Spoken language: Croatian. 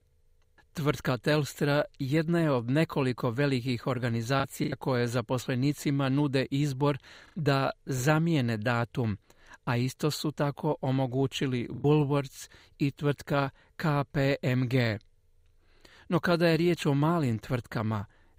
Tvrtka Telstra jedna je od nekoliko velikih organizacija koje zaposlenicima nude izbor da zamijene datum, a isto su tako omogućili Woolworths i tvrtka KPMG. No kada je riječ o malim tvrtkama